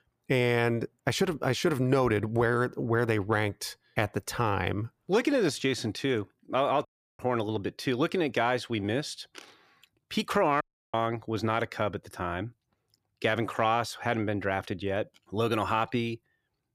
and i should have i should have noted where where they ranked at the time looking at this jason too I'll, I'll horn a little bit too looking at guys we missed pete crow armstrong was not a cub at the time gavin cross hadn't been drafted yet logan o'hoppy